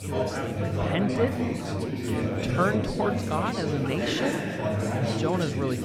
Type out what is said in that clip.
repented, turned towards God as a nation. Jonah is really